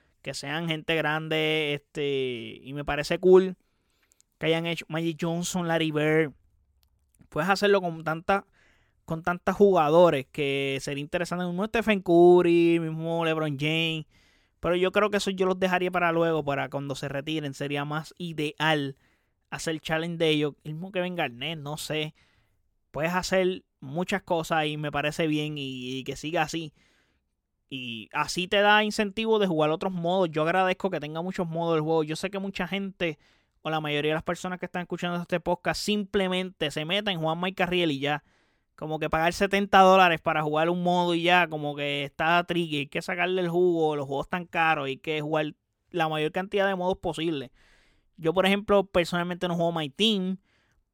que sean gente grande. Este, y me parece cool que hayan hecho Magic Johnson, Larry Bird. Puedes hacerlo con, tanta, con tantos jugadores que sería interesante. no Stephen Curry, mismo LeBron James, pero yo creo que eso yo los dejaría para luego, para cuando se retiren. Sería más ideal hacer challenge de ellos. mismo El que Garnett no sé. Puedes hacer. Muchas cosas y me parece bien y, y que siga así. Y así te da incentivo de jugar otros modos. Yo agradezco que tenga muchos modos el juego. Yo sé que mucha gente o la mayoría de las personas que están escuchando este podcast simplemente se meten en jugar Mike Carriel y ya. Como que pagar 70 dólares para jugar un modo y ya. Como que está trigue hay que sacarle el jugo. Los juegos están caros, y que jugar la mayor cantidad de modos posible. Yo, por ejemplo, personalmente no juego My Team.